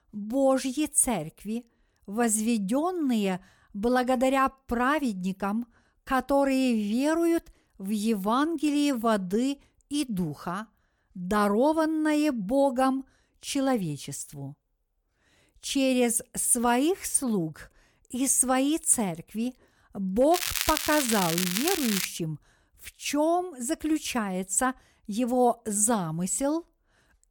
Божьи церкви, возведенные благодаря праведникам, которые веруют в Евангелие воды и духа, дарованное Богом, человечеству. Через своих слуг и свои церкви Бог показал верующим, в чем заключается его замысел